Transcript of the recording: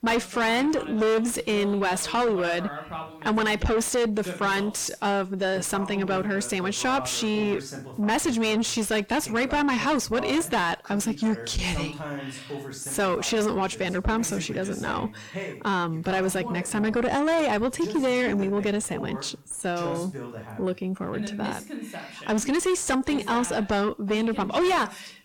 My friend lives in West Hollywood. And when I posted the front of the something about her sandwich shop, she messaged me and she's like, That's right by my house. What is that? I was like, You're kidding. So she doesn't watch Vanderpump, so she doesn't know. Um, but I was like, Next time I go to LA, I will take you there and we will get a sandwich. So looking forward to that. I was gonna say something else about Vanderpump. Oh yeah,